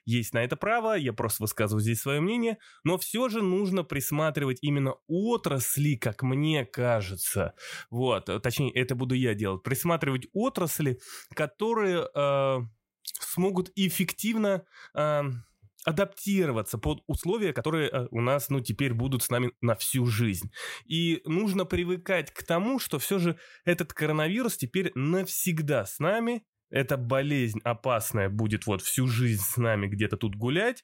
есть на это право, я просто высказываю здесь свое мнение, но все же нужно присматриваться именно отрасли, как мне кажется, вот точнее это буду я делать, присматривать отрасли, которые э, смогут эффективно э, адаптироваться под условия, которые у нас ну теперь будут с нами на всю жизнь. И нужно привыкать к тому, что все же этот коронавирус теперь навсегда с нами. Эта болезнь опасная будет вот всю жизнь с нами где-то тут